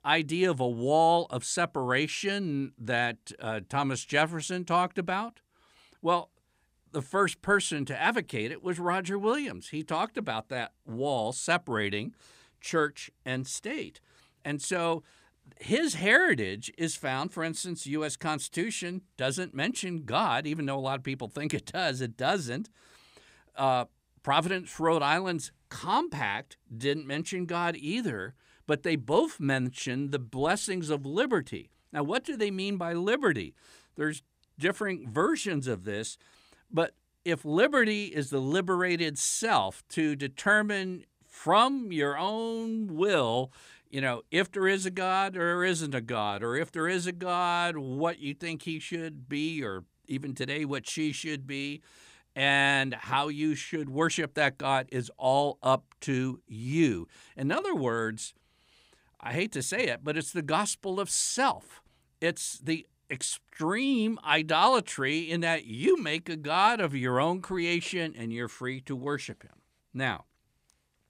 idea of a wall of separation that uh, thomas jefferson talked about well the first person to advocate it was roger williams he talked about that wall separating church and state and so his heritage is found. For instance, U.S. Constitution doesn't mention God, even though a lot of people think it does. It doesn't. Uh, Providence, Rhode Island's Compact didn't mention God either, but they both mention the blessings of liberty. Now, what do they mean by liberty? There's different versions of this, but if liberty is the liberated self to determine from your own will you know if there is a god or isn't a god or if there is a god what you think he should be or even today what she should be and how you should worship that god is all up to you in other words i hate to say it but it's the gospel of self it's the extreme idolatry in that you make a god of your own creation and you're free to worship him now